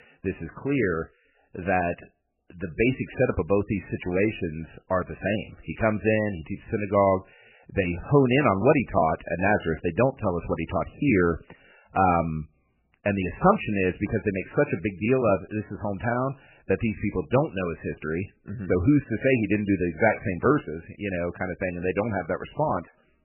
this is clear that the basic setup of both these situations are the same. He comes in, he teaches synagogue, they hone in on what he taught at Nazareth they don't tell us what he taught here um and the assumption is because they make such a big deal of this is hometown that these people don't know his history mm-hmm. so who's to say he didn't do the exact same verses you know kind of thing and they don't have that response